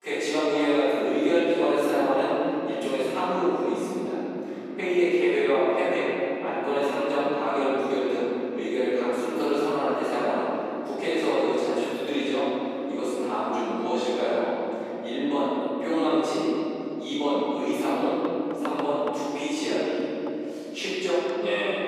지방의회와 같은 의결기관에서 사용하는 일종의 사무용품이 있습니다. 회의의 개회와 폐회. 안건의 상정, 가결, 부결 등 의결의 각 순서를 선언할 때 사용하는 국회에서 이거 자주 두드리죠. 이것은 다음 중 무엇일까요? 1번 뿅망치, 2번 의사봉, 3번 두피지압기. 쉽죠? 네.